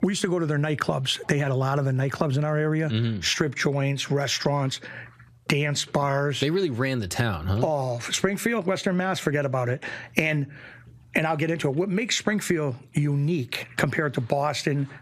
we used to go to their nightclubs. They had a lot of the nightclubs in our area: mm-hmm. strip joints, restaurants, dance bars. They really ran the town. huh? Oh, Springfield, Western Mass. Forget about it. And and I'll get into it. What makes Springfield unique compared to Boston,